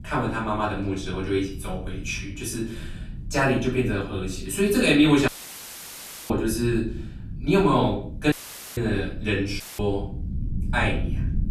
看完他妈妈的墓之后就一起走回去，就是家里就变成和谐。所以这个 MV，我想就是，你有没有跟边的人说“爱你”啊？